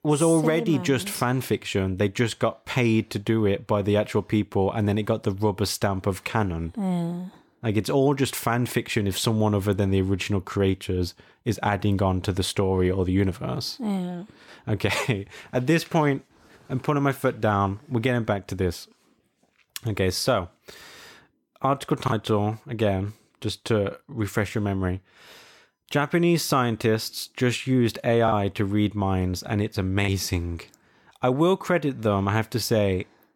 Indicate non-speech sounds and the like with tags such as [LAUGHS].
was Silly already mode. just fan fiction. They just got paid to do it by the actual people, and then it got the rubber stamp of canon. Yeah. Like it's all just fan fiction if someone other than the original creators is adding on to the story or the universe. Yeah. Okay. [LAUGHS] At this point, I'm putting my foot down. We're getting back to this. Okay, so article title again, just to refresh your memory Japanese scientists just used AI to read minds, and it's amazing. I will credit them, I have to say,